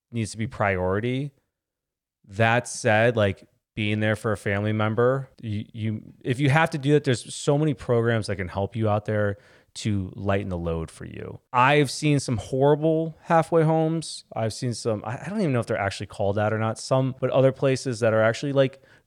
needs to be priority that said like being there for a family member you, you if you have to do that there's so many programs that can help you out there to lighten the load for you i've seen some horrible halfway homes i've seen some i don't even know if they're actually called that or not some but other places that are actually like